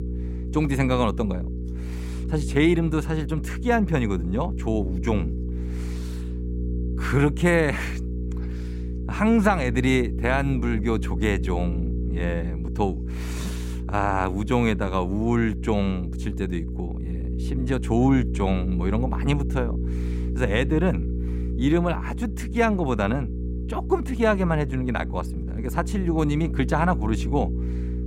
쫑디 생각은 어떤가요? 사실 제 이름도 사실 좀 특이한 편이거든요. 조우종. 그렇게 항상 애들이 대한 불교 조계종 예무토아 뭐 우종에다가 우울종 붙일 때도 있고 예 심지어 조울종 뭐 이런 거 많이 붙어요. 그래서 애들은 이름을 아주 특이한 거보다는 조금 특이하게만 해 주는 게 나을 것 같습니다. 그러니까 사칠육호 님이 글자 하나 고르시고